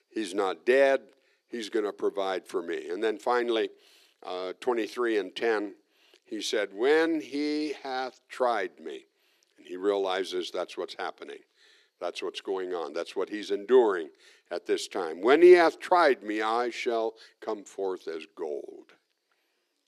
he's not dead he's gonna provide for me and then finally uh, 23 and 10 he said when he hath tried me and he realizes that's what's happening that's what's going on that's what he's enduring at this time when he hath tried me i shall come forth as gold